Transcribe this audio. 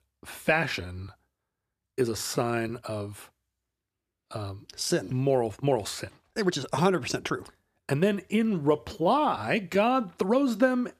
fashion is a sign of um, sin moral, moral sin which is 100% true and then in reply, God throws them